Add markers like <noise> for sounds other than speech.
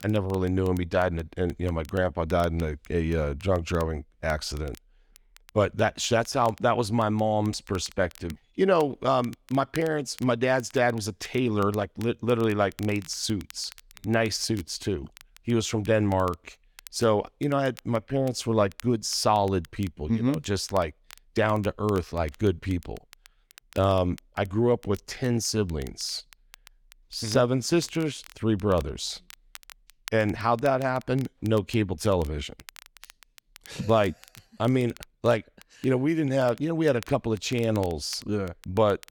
I never really knew him he died in a in, you know my grandpa died in a, a uh, drunk driving accident but that's that's how that was my mom's perspective you know um, my parents my dad's dad was a tailor like li- literally like made suits nice suits too he was from Denmark. So, you know, I had my parents were like good solid people, you mm-hmm. know, just like down to earth, like good people. Um, I grew up with 10 siblings, mm-hmm. seven sisters, three brothers. And how'd that happen? No cable television. Like, <laughs> I mean, like, you know, we didn't have you know, we had a couple of channels, yeah. but